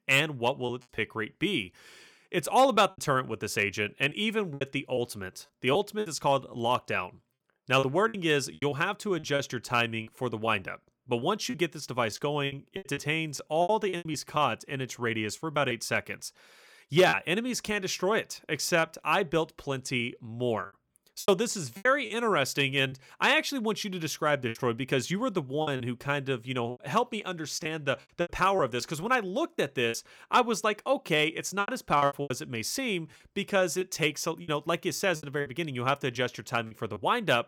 and what will its pick rate be. It's all about the turret with this agent and even with the ultimate. The ultimate is called Lockdown. Now the wording is you'll have to adjust your timing for the windup. But once you get this device going, it detains all the enemies caught in its radius for about 8 seconds. Yeah, enemies can destroy it, except I built plenty more. So this is very interesting, and I actually want you to describe this, because you were the one who kind of, you know, helped me understand the, the power of this. Because when I looked at this, I was like, okay, it's not as powerful as it may seem, because it takes, you know, like it says at the very beginning, you have to adjust your timing for the wind-up.